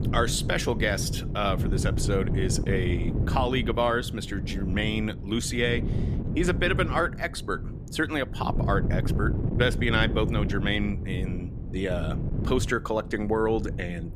Our special guest uh, for this episode is a colleague of ours, Mr. Germain Lucier. He's a bit of an art expert, certainly a pop art expert. Bespie and I both know Germain in the. Uh, poster collecting world and